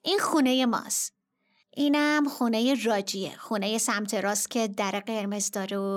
این خونه ماست اینم خونه راجیه خونه سمت راست که در قرمز داره و